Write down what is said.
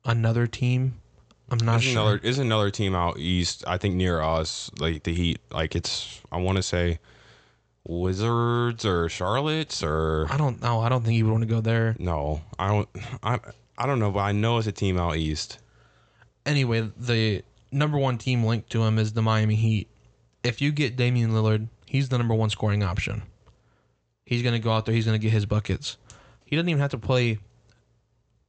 another team. I'm not is sure. Another, is another team out east, I think near us, like the Heat. Like it's I wanna say Wizards or Charlotte's or I don't know. I don't think you would want to go there. No. I don't I I don't know, but I know it's a team out east. Anyway, the number one team linked to him is the Miami Heat. If you get Damian Lillard He's the number one scoring option. He's going to go out there, he's going to get his buckets. He doesn't even have to play